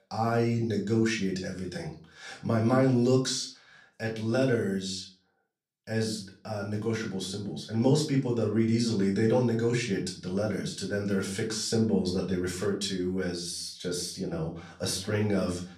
I negotiate everything. My mind looks at letters as uh, negotiable symbols, and most people that read easily they don't negotiate the letters. To them, they're fixed symbols that they refer to as just you know a string of